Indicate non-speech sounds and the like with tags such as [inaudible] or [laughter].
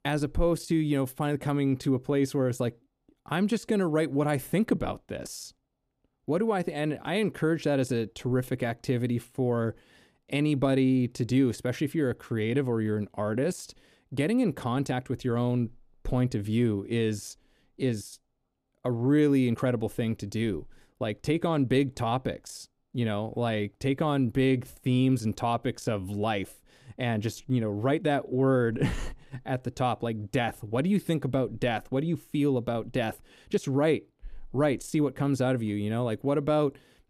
as opposed to you know finally coming to a place where it's like, I'm just gonna write what I think about this. What do I think? And I encourage that as a terrific activity for anybody to do, especially if you're a creative or you're an artist. Getting in contact with your own point of view is is a really incredible thing to do. Like take on big topics, you know, like take on big themes and topics of life, and just you know write that word [laughs] at the top, like death. What do you think about death? What do you feel about death? Just write. Right. See what comes out of you. You know, like what about